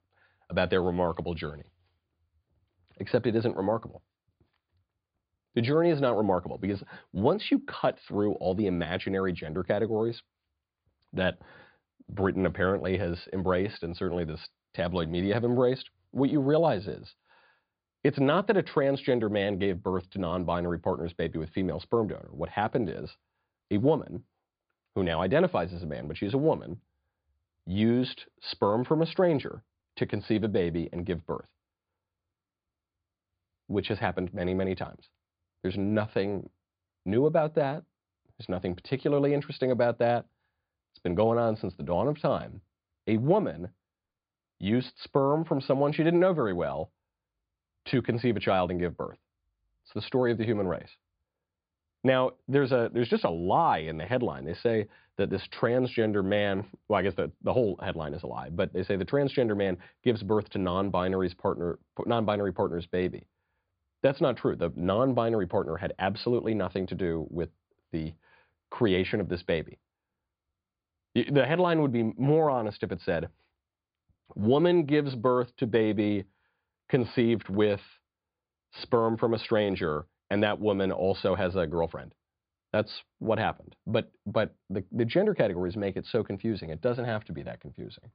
About their remarkable journey. Except it isn't remarkable. The journey is not remarkable because once you cut through all the imaginary gender categories that Britain apparently has embraced and certainly this tabloid media have embraced, what you realize is it's not that a transgender man gave birth to non binary partners, baby with female sperm donor. What happened is a woman who now identifies as a man, but she's a woman, used sperm from a stranger. To conceive a baby and give birth, which has happened many, many times. There's nothing new about that. There's nothing particularly interesting about that. It's been going on since the dawn of time. A woman used sperm from someone she didn't know very well to conceive a child and give birth. It's the story of the human race. Now, there's, a, there's just a lie in the headline. They say that this transgender man well, I guess the, the whole headline is a lie, but they say the transgender man gives birth to non partner, non-binary partner's baby." That's not true. The non-binary partner had absolutely nothing to do with the creation of this baby. The headline would be more honest if it said, "Woman gives birth to baby conceived with sperm from a stranger." And that woman also has a girlfriend. That's what happened. But but the, the gender categories make it so confusing. It doesn't have to be that confusing.